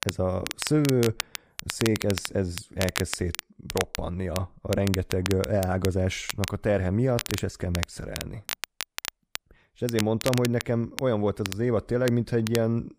ez a szövőszék, ez, ez elkezd szétroppanni a, a rengeteg elágazásnak a terhe miatt, és ezt kell megszerelni. És ezért mondtam, hogy nekem olyan volt ez az évad tényleg, mintha egy ilyen